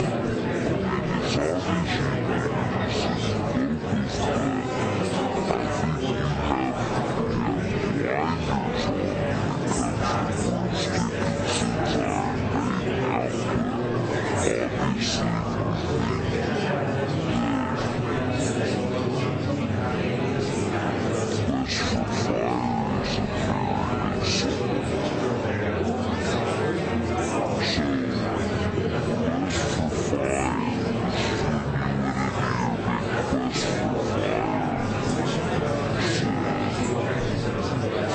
I mean, it's obviously you're listening to vocals, but I think you have you have blinders on when it comes to Bruce Dickinson's Iron Maiden output. Obviously, if you think that Quest for Fire is a very good song, so. Quest for Fire. This is when you went into your big Quest for Fire thing and you said,